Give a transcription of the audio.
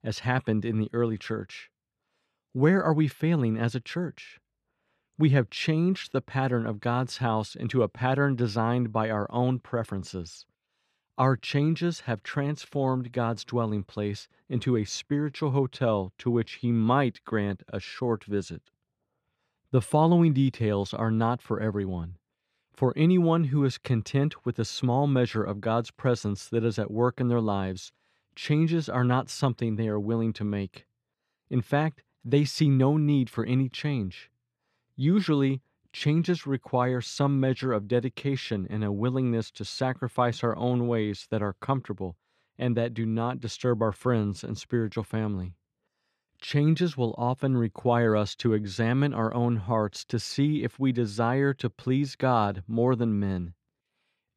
as happened in the early church. Where are we failing as a church? We have changed the pattern of God's house into a pattern designed by our own preferences. Our changes have transformed God's dwelling place into a spiritual hotel to which He might grant a short visit. The following details are not for everyone. For anyone who is content with a small measure of God's presence that is at work in their lives changes are not something they are willing to make in fact they see no need for any change usually changes require some measure of dedication and a willingness to sacrifice our own ways that are comfortable and that do not disturb our friends and spiritual family Changes will often require us to examine our own hearts to see if we desire to please God more than men.